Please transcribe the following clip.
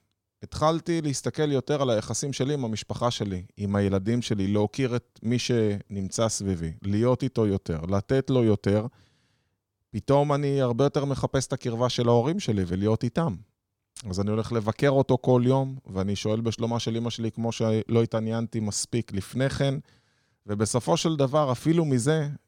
התחלתי להסתכל יותר על היחסים שלי עם המשפחה שלי, עם הילדים שלי, להוקיר את מי שנמצא סביבי, להיות איתו יותר, לתת לו יותר. פתאום אני הרבה יותר מחפש את הקרבה של ההורים שלי ולהיות איתם. אז אני הולך לבקר אותו כל יום, ואני שואל בשלומה של אימא שלי, כמו שלא התעניינתי מספיק לפני כן, ובסופו של דבר, אפילו מזה